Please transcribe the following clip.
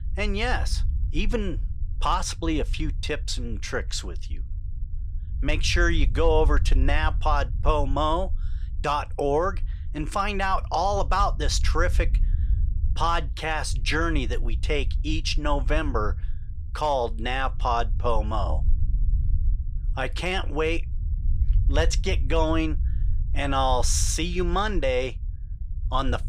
and yes, even possibly a few tips and tricks with you. Make sure you go over to napodpomo.org and find out all about this terrific podcast journey that we take each November called NapodPomo. I can't wait. Let's get going. And I'll see you Monday on the